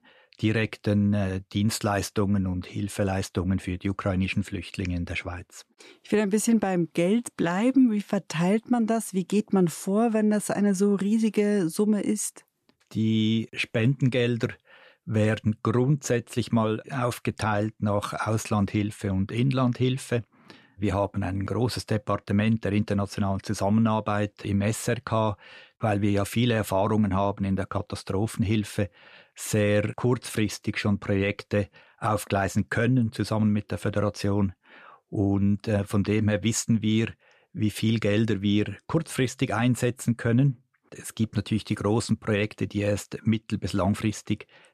direkten Dienstleistungen und Hilfeleistungen für die ukrainischen Flüchtlinge in der Schweiz. Ich will ein bisschen beim Geld bleiben. Wie verteilt man das? Wie geht man vor, wenn das eine so riesige Summe ist? Die Spendengelder werden grundsätzlich mal aufgeteilt nach Auslandhilfe und Inlandhilfe. Wir haben ein großes Departement der internationalen Zusammenarbeit im SRK, weil wir ja viele Erfahrungen haben in der Katastrophenhilfe, sehr kurzfristig schon Projekte aufgleisen können zusammen mit der Föderation und äh, von dem her wissen wir, wie viel Gelder wir kurzfristig einsetzen können. Es gibt natürlich die großen Projekte, die erst mittel bis langfristig